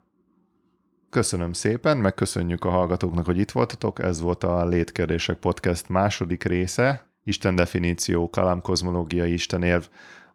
Köszönöm szépen, megköszönjük a hallgatóknak, hogy itt voltatok. Ez volt a Létkérdések Podcast második része. Isten definíció, Kalám kozmológia, Isten érv.